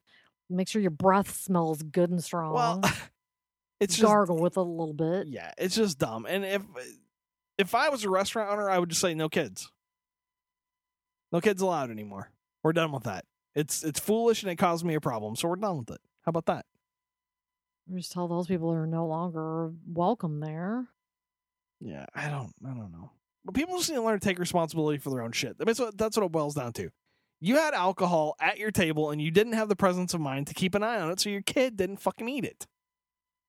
Make sure your breath smells good and strong." Well, it's just gargle with a little bit yeah it's just dumb and if if I was a restaurant owner I would just say no kids no kids allowed anymore we're done with that it's it's foolish and it caused me a problem so we're done with it how about that I just tell those people they are no longer welcome there yeah I don't I don't know but people just need to learn to take responsibility for their own shit' what I mean, so that's what it boils down to you had alcohol at your table and you didn't have the presence of mind to keep an eye on it so your kid didn't fucking eat it